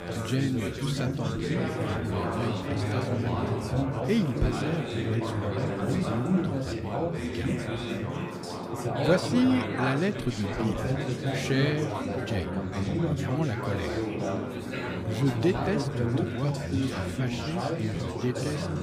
Jane s'attendrit et lui manifesta son amour et ils passèrent une belle soirée au lieu d'entamer une guerre froide voici la lettre de bill chère jane premièrement la colère je déteste te voir aussi fâchée et je déteste